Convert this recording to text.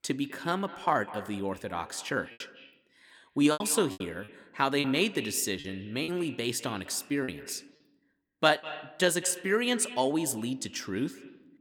to become a part of the Orthodox Church. We also hear how they made the decision mainly based on experience but does experience always lead to truth